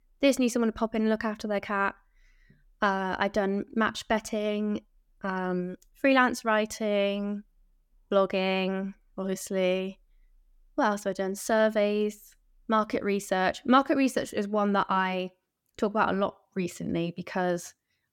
They just need someone to pop in and look after their cat. Uh, I've done match betting, um, freelance writing, blogging, obviously. well, so I've done surveys, market research. Market research is one that I talk about a lot recently because